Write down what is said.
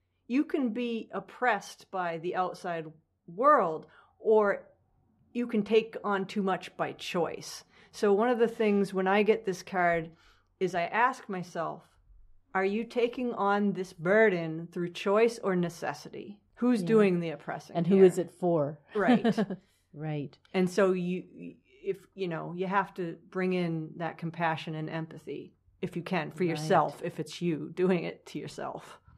you can be oppressed by the outside world or you can take on too much by choice. So one of the things when I get this card is I ask myself, are you taking on this burden through choice or necessity? Who's yeah. doing the oppressing? And here? who is it for? Right. right. And so you, if, you know, you have to bring in that compassion and empathy if you can for right. yourself, if it's you doing it to yourself.